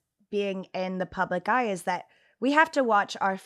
being in the public eye is that we have to watch our